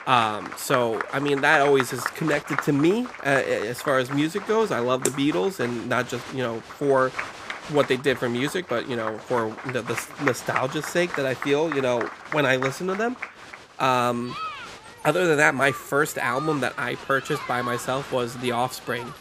so I mean that always is connected to me uh, as far as music goes I love the Beatles and not just you know for what they did for music but you know for the, the nostalgia's sake that I feel you know when I listen to them um other than that, my first album that I purchased by myself was The Offspring,